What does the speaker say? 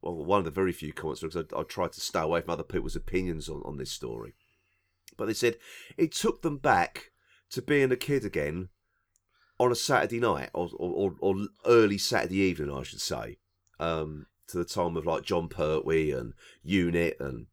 well, one of the very few comments, because I, I tried to stay away from other people's opinions on, on this story. But they said it took them back to being a kid again on a Saturday night or, or, or early Saturday evening, I should say, um, to the time of like John Pertwee and Unit and,